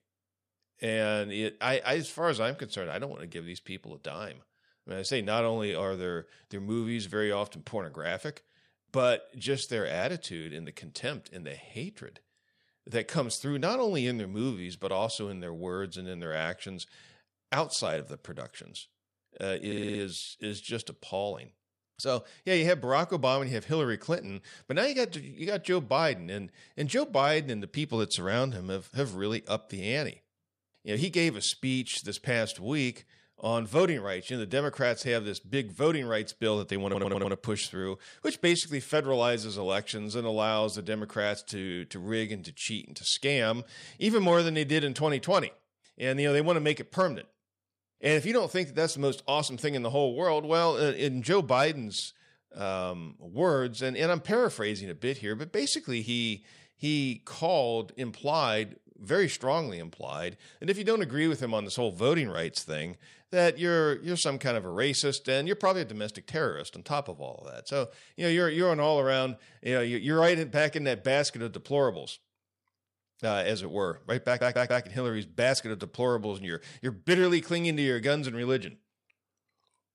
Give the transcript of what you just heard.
And it, I, I, as far as I'm concerned, I don't want to give these people a dime. I mean, I say not only are their, their movies very often pornographic, but just their attitude and the contempt and the hatred that comes through not only in their movies but also in their words and in their actions outside of the productions uh, is is just appalling so yeah you have barack obama and you have hillary clinton but now you got you got joe biden and and joe biden and the people that surround him have have really upped the ante you know he gave a speech this past week on voting rights, you know, the Democrats have this big voting rights bill that they want to push through, which basically federalizes elections and allows the Democrats to, to rig and to cheat and to scam even more than they did in 2020. And, you know, they want to make it permanent. And if you don't think that that's the most awesome thing in the whole world, well, in Joe Biden's, um, words, and, and I'm paraphrasing a bit here, but basically he, he called implied very strongly implied, and if you don't agree with him on this whole voting rights thing, that you're you're some kind of a racist, and you're probably a domestic terrorist on top of all of that. So you know you're you're an all around you know you're, you're right back in that basket of deplorables, uh, as it were, right back in Hillary's basket of deplorables, and you're you're bitterly clinging to your guns and religion.